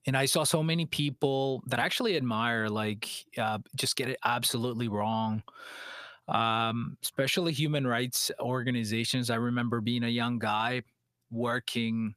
and i saw so many people that I actually admire like uh, just get it absolutely wrong um Especially human rights organizations, I remember being a young guy working